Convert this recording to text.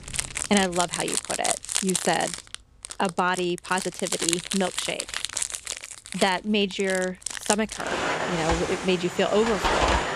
And I love how you put it. You said a body positivity milkshake that made your stomach hurt. You know, it made you feel overfull.